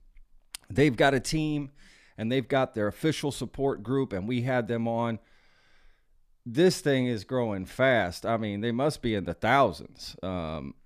they've got a team and they've got their official support group and we had them on this thing is growing fast i mean they must be in the thousands um,